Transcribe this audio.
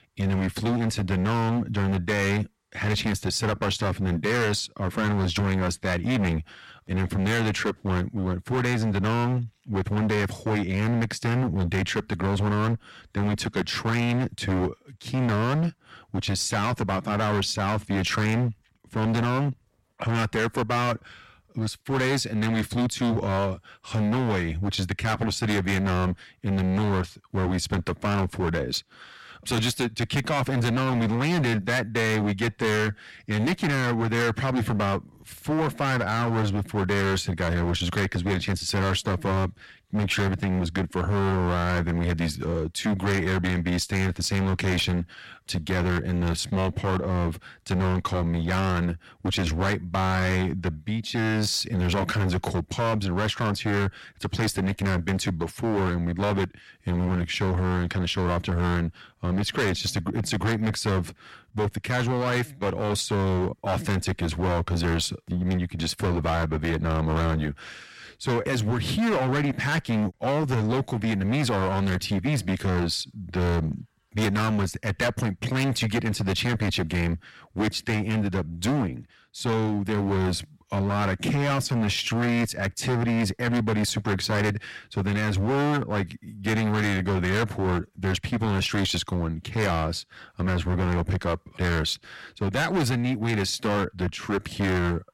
and then we flew into Da Nang during the day, had a chance to set up our stuff. And then Darius, our friend, was joining us that evening. And then from there, the trip went. We went four days in Da Nang with one day of Hoi An mixed in, a day trip the girls went on. Then we took a train to Kienan, which is south, about five hours south via train from Da Nang. Hung out there for about, it was four days. And then we flew to uh, Hanoi, which is the capital city of Vietnam, in the north, where we spent the final four days so just to, to kick off in zenon we landed that day we get there and nikki and i were there probably for about four or five hours before darius had got here which is great because we had a chance to set our stuff up Make sure everything was good for her to arrive, and we had these uh, two great airbnbs staying at the same location together in the small part of Da called Myan, which is right by the beaches. And there's all kinds of cool pubs and restaurants here. It's a place that Nick and I have been to before, and we love it. And we wanted to show her and kind of show it off to her. And um, it's great. It's just a it's a great mix of both the casual life, but also authentic as well. Because there's you I mean you can just feel the vibe of Vietnam around you. So as we're here already packing all the local Vietnamese are on their TVs because the Vietnam was at that point playing to get into the championship game which they ended up doing. So there was a lot of chaos on the streets activities everybody's super excited so then as we're like getting ready to go to the airport there's people in the streets just going chaos um as we're going to go pick up Paris so that was a neat way to start the trip here